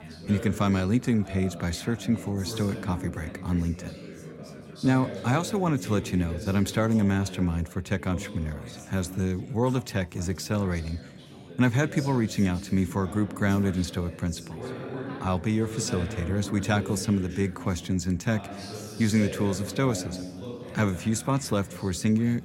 and you can find my LinkedIn page by searching for Stoic Coffee Break on LinkedIn. Now, I also wanted to let you know that I'm starting a mastermind for tech entrepreneurs as the world of tech is accelerating, and I've had people reaching out to me for a group grounded in Stoic principles. I'll be your facilitator as we tackle some of the big questions in tech using the tools of Stoicism. I have a few spots left for senior